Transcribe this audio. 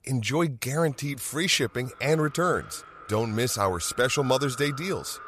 enjoy guaranteed free shipping and returns. Don't miss our special Mother's Day deals.